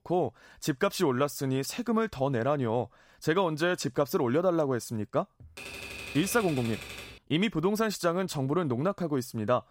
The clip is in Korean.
집값이 올랐으니 세금을 더 내라뇨. 제가 언제 집값을 올려달라고 했습니까? 1400님. 이미 부동산 시장은 정부를 농락하고 있습니다.